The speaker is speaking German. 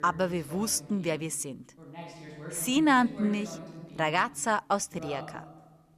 aber wir wussten, wer wir sind. Sie nannten mich Ragazza Austriaca,